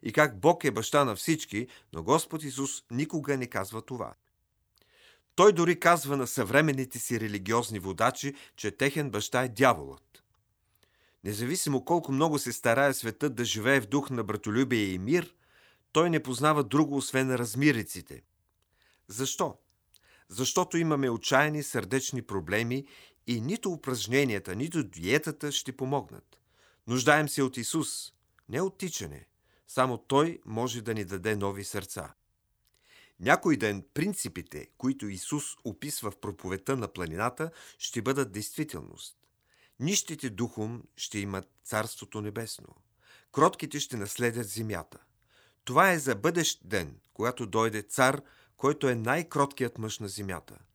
и как Бог е баща на всички, но Господ Исус никога не казва това. Той дори казва на съвременните си религиозни водачи, че техен баща е дяволът. Независимо колко много се старае света да живее в дух на братолюбие и мир, той не познава друго, освен размириците. Защо? защото имаме отчаяни сърдечни проблеми и нито упражненията, нито диетата ще помогнат. Нуждаем се от Исус, не от тичане. Само Той може да ни даде нови сърца. Някой ден принципите, които Исус описва в проповета на планината, ще бъдат действителност. Нищите духом ще имат Царството Небесно. Кротките ще наследят земята. Това е за бъдещ ден, когато дойде цар, който е най-кроткият мъж на земята.